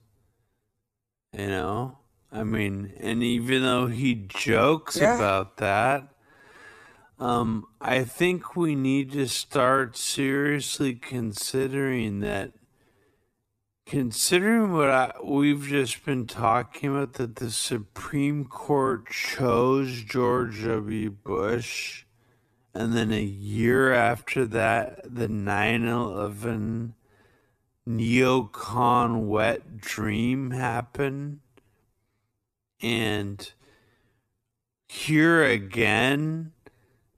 you know i mean and even though he jokes yeah. about that um i think we need to start seriously considering that Considering what I, we've just been talking about—that the Supreme Court chose George W. Bush—and then a year after that, the 9/11 neocon wet dream happened—and here again,